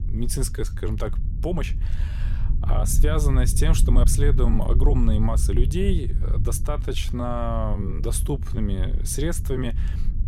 медицинская, скажем так, помощь, а, связанная с тем, что мы обследуем огромные массы людей достаточно доступными средствами